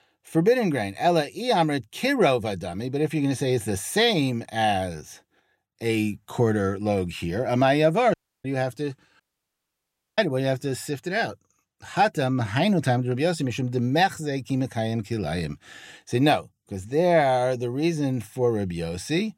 forbidden grain. But if you're going to say it's the same as a quarter log here am var why do you have to divide it why do you have to sift it out say so no because there the reason for ribiosi